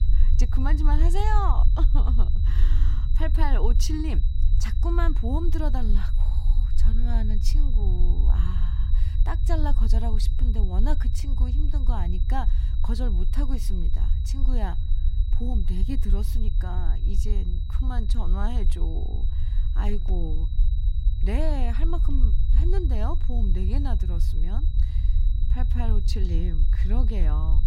이제 그만 좀 하세요. 8857님. 자꾸만 보험 들어 달라고 전화하는 친구, 아, 딱 잘라 거절하고 싶은데 워낙 그 친구 힘든 거 아니까 거절 못하고 있습니다. 친구야, 보험 4개 들었으니까 이젠 그만 전화해줘. 아이고, 네, 할 만큼 했는데요? 보험 4개나 들었으면? 8857님, 그러게요.